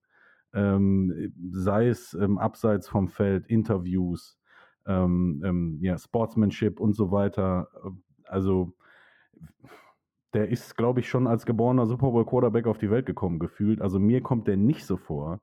Sei es ähm, abseits vom Feld, Interviews, ähm, ähm, ja, Sportsmanship und so weiter. Also der ist, glaube ich, schon als geborener Super Bowl Quarterback auf die Welt gekommen gefühlt. Also, mir kommt der nicht so vor,